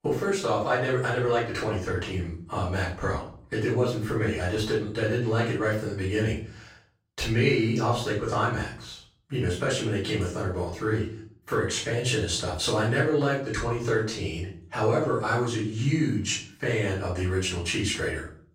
Well, first off, I never I never liked the 2013 uh, Mac Pro. It, it wasn't for me. I just didn't I didn't like it right from the beginning. To me, I'll stick with iMacs. You know, especially when they came with Thunderbolt 3 for expansion and stuff. So I never liked the 2013. However, I was a huge fan of the original Cheese Grater.